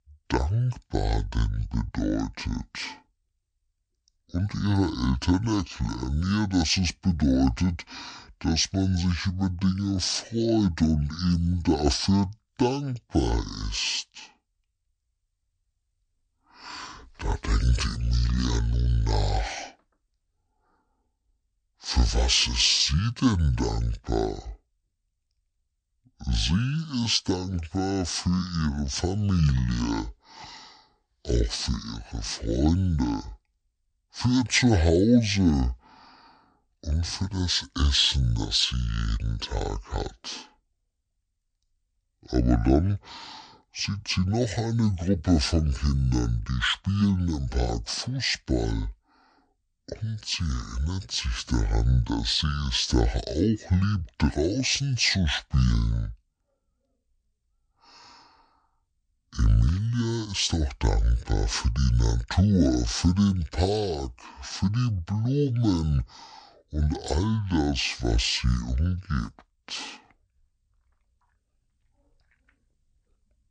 dankbar denn bedeutet, und ihre Eltern erklären ihr, dass es bedeutet, dass man sich über Dinge freut und eben dafür dankbar ist. Da denkt Emilia nun nach. Für was ist sie denn dankbar? Sie ist dankbar für ihre Familie, auch für ihre Freunde, für ihr zu Hause und für das Essen, das sie jeden Tag hat. Aber dann sieht sie noch eine Gruppe von Kindern, die spielen im Park Fußball und sie erinnert sich daran, dass sie es doch auch liebt, draußen zu spielen. Emilia ist auch dankbar für die Natur, für den Park, für die Blumen und all das, was sie umgibt.